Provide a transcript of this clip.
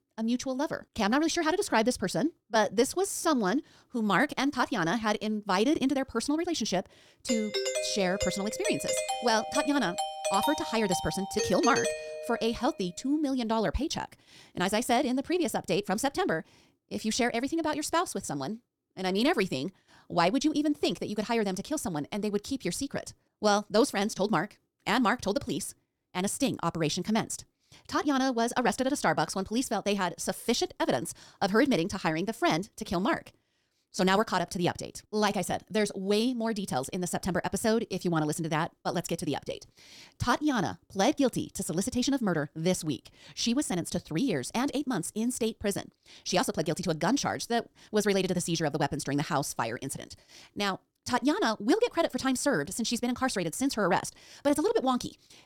a mutual lover. Okay, I'm not really sure how to describe this person, but this was someone who Mark and Tatiana had invited into their personal relationship to share personal experiences. Well, Tatiana offered to hire this person to kill Mark for a healthy $2 million paycheck. And as I said in the previous update from September, if you share everything about your spouse with someone, and I mean everything, why would you even think that you could hire them to kill someone and they would keep your secret? Well, those friends told Mark, and Mark told the police. And a sting operation commenced. Tatiana was arrested at a Starbucks when police felt they had sufficient evidence of her admitting to hiring the friend to kill Mark. So now we're caught up to the update. Like I said, there's way more details in the September episode if you want to listen to that, but let's get to the update. Tatiana. Pled guilty to solicitation of murder this week. She was sentenced to three years and eight months in state prison. She also pled guilty to a gun charge that was related to the seizure of the weapons during the house fire incident. Now, Tatiana will get credit for time served since she's been incarcerated since her arrest, but it's a little bit wonky.